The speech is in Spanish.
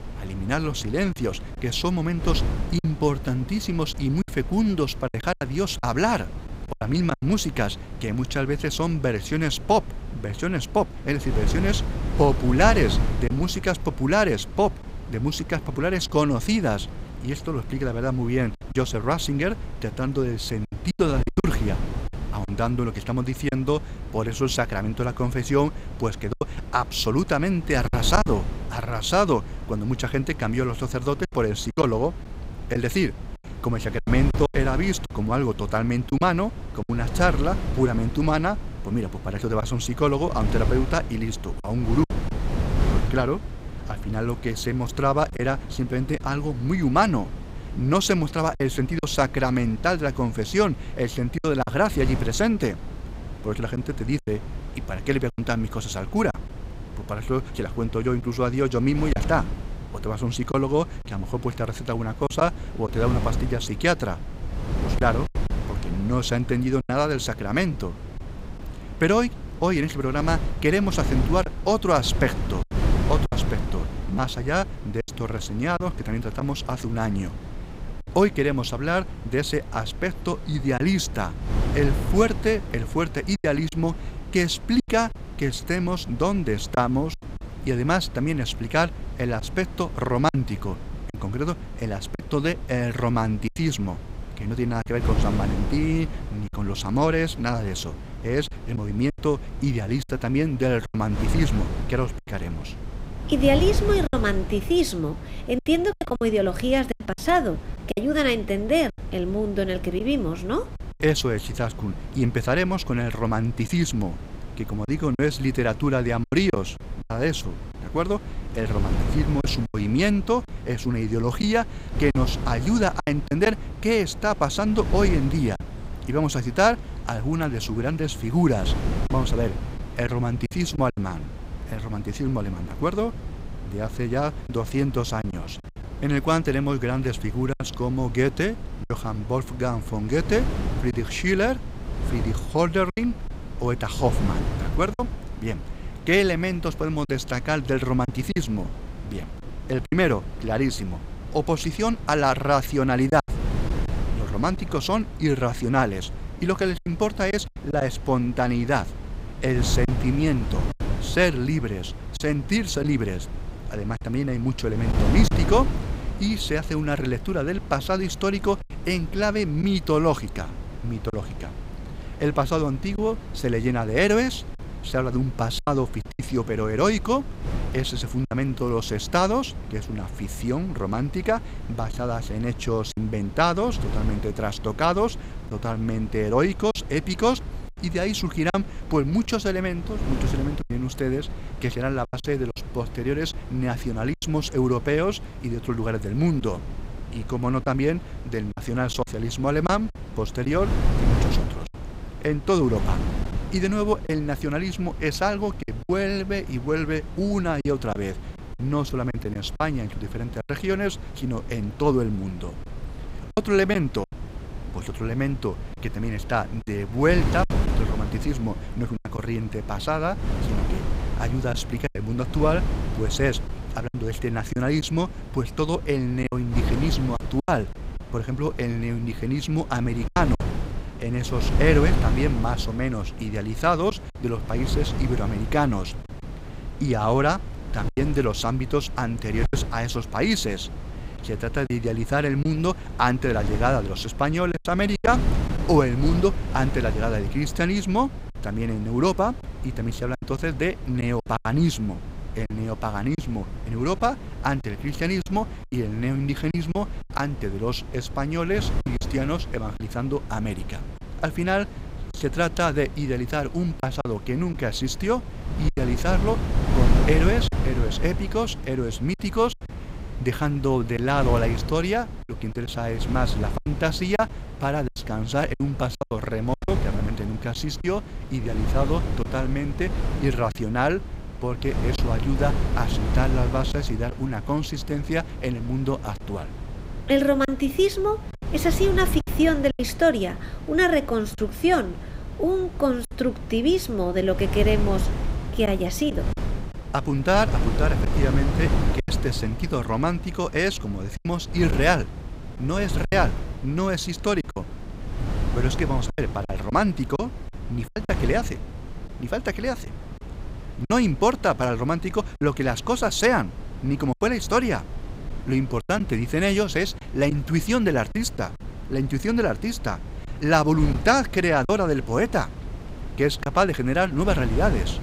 a eliminar los silencios, que son momentos importantísimos y muy fecundos para dejar a Dios hablar o las mismas músicas, que muchas veces son versiones pop, versiones pop, es decir, versiones populares, de músicas populares, pop, de músicas populares conocidas. Y esto lo explica la verdad muy bien Joseph Ratzinger, tratando del sentido de la liturgia, ahondando en lo que estamos diciendo, por eso el sacramento de la confesión, pues quedó absolutamente arrasado, arrasado, cuando mucha gente cambió a los sacerdotes por el psicólogo, es decir... Como el sacramento era visto como algo totalmente humano, como una charla puramente humana, pues mira, pues para eso te vas a un psicólogo, a un terapeuta y listo, o a un gurú. Porque claro, al final lo que se mostraba era simplemente algo muy humano. No se mostraba el sentido sacramental de la confesión, el sentido de la gracia allí presente. Por eso la gente te dice ¿y para qué le voy a contar mis cosas al cura? Pues para eso se si las cuento yo incluso a Dios yo mismo y ya está. O te vas a un psicólogo que a lo mejor puesta te receta alguna cosa o te da una pastilla psiquiatra. Pues claro, porque no se ha entendido nada del sacramento. Pero hoy, hoy en este programa queremos acentuar otro aspecto, otro aspecto, más allá de estos reseñados que también tratamos hace un año. Hoy queremos hablar de ese aspecto idealista, el fuerte, el fuerte idealismo que explica que estemos donde estamos. Y además también explicar el aspecto romántico, en concreto el aspecto del de romanticismo, que no tiene nada que ver con San Valentín, ni con los amores, nada de eso. Es el movimiento idealista también del romanticismo, que ahora explicaremos. Idealismo y romanticismo. Entiendo que como ideologías del pasado, que ayudan a entender el mundo en el que vivimos, ¿no? Eso es, Chizaskun. Y empezaremos con el romanticismo que como digo, no es literatura de amoríos, nada de eso, ¿de acuerdo? El romanticismo es un movimiento, es una ideología que nos ayuda a entender qué está pasando hoy en día. Y vamos a citar algunas de sus grandes figuras. Vamos a ver, el romanticismo alemán, el romanticismo alemán, ¿de acuerdo? De hace ya 200 años, en el cual tenemos grandes figuras como Goethe, Johann Wolfgang von Goethe, Friedrich Schiller, Friedrich Holderling, Oeta Hoffman, ¿de acuerdo? Bien. ¿Qué elementos podemos destacar del romanticismo? Bien. El primero, clarísimo: oposición a la racionalidad. Los románticos son irracionales y lo que les importa es la espontaneidad, el sentimiento, ser libres, sentirse libres. Además, también hay mucho elemento místico y se hace una relectura del pasado histórico en clave mitológica. Mitológica. El pasado antiguo se le llena de héroes, se habla de un pasado ficticio pero heroico, es ese fundamento de los estados, que es una ficción romántica, basada en hechos inventados, totalmente trastocados, totalmente heroicos, épicos, y de ahí surgirán pues, muchos elementos, muchos elementos, miren ustedes, que serán la base de los posteriores nacionalismos europeos y de otros lugares del mundo, y como no también del nacionalsocialismo alemán, posterior y muchos otros en toda Europa. Y de nuevo el nacionalismo es algo que vuelve y vuelve una y otra vez, no solamente en España en sus diferentes regiones, sino en todo el mundo. Otro elemento, pues otro elemento que también está de vuelta, porque esto el es romanticismo no es una corriente pasada, sino que ayuda a explicar el mundo actual, pues es hablando de este nacionalismo, pues todo el neoindigenismo actual, por ejemplo, el neoindigenismo americano, en esos héroes, también más o menos idealizados de los países iberoamericanos y ahora también de los ámbitos anteriores a esos países. Se trata de idealizar el mundo antes de la llegada de los españoles a América o el mundo antes de la llegada del cristianismo, también en Europa, y también se habla entonces de neopaganismo el neopaganismo en Europa ante el cristianismo y el neoindigenismo ante de los españoles cristianos evangelizando América. Al final se trata de idealizar un pasado que nunca existió, idealizarlo con héroes, héroes épicos, héroes míticos, dejando de lado a la historia, lo que interesa es más la fantasía, para descansar en un pasado remoto que realmente nunca existió, idealizado totalmente irracional porque eso ayuda a sentar las bases y dar una consistencia en el mundo actual. El romanticismo es así una ficción de la historia, una reconstrucción, un constructivismo de lo que queremos que haya sido. Apuntar, apuntar efectivamente que este sentido romántico es, como decimos, irreal, no es real, no es histórico. Pero es que vamos a ver, para el romántico, ni falta que le hace, ni falta que le hace. No importa para el romántico lo que las cosas sean, ni cómo fue la historia. Lo importante, dicen ellos, es la intuición del artista, la intuición del artista, la voluntad creadora del poeta, que es capaz de generar nuevas realidades.